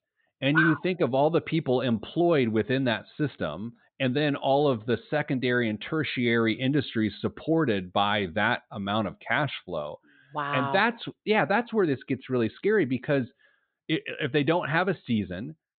And wow. you think of all the people employed within that system, and then all of the secondary and tertiary industries supported by that amount of cash flow. Wow. And that's, yeah, that's where this gets really scary because it, if they don't have a season,